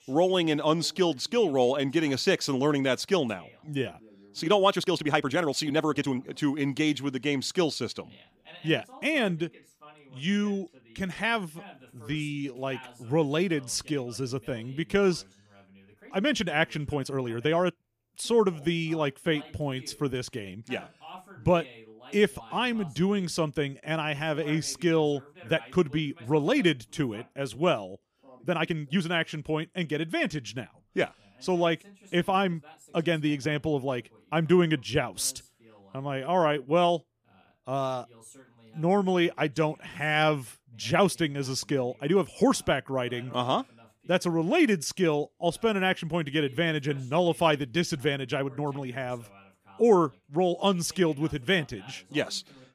rolling an unskilled skill roll and getting a 6 and learning that skill now. Yeah. So you don't want your skills to be hyper general so you never get to to engage with the game skill system. Yeah, and you can have the like related skills as a thing because I mentioned action points earlier. They are a sort of the like fate points for this game. Yeah. But if I'm doing something and I have a skill that could be related to it as well, then I can use an action point and get advantage now. Yeah. So like if I'm again the example of like I'm doing a joust. I'm like, "All right, well, uh normally I don't have jousting as a skill. I do have horseback riding." Uh-huh. That's a related skill. I'll spend an action point to get advantage and nullify the disadvantage I would normally have or roll unskilled with advantage. Yes.